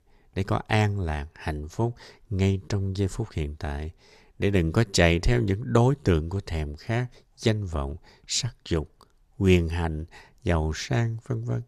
để có an lạc, hạnh phúc ngay trong giây phút hiện tại, để đừng có chạy theo những đối tượng của thèm khát, danh vọng, sắc dục, quyền hành, giàu sang, vân vân